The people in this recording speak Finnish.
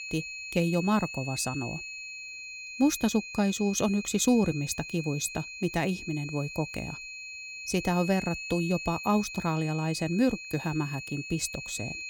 Keijo Markova sanoo: Mustasukkaisuus on yksi suurimmista kivuista, mitä ihminen voi kokea. Sitä on verrattu jopa australialaisen myrkkyhämähäkin pistokseen,